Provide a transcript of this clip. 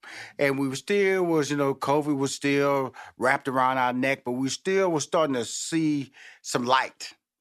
and we were still was you know covid was still wrapped around our neck but we still were starting to see some light